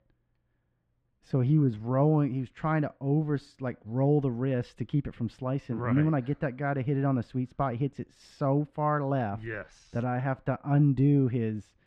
So he was rolling. He was trying to over like roll the wrist to keep it from slicing. Running. And then when I get that guy to hit it on the sweet spot, he hits it so far left yes. that I have to undo his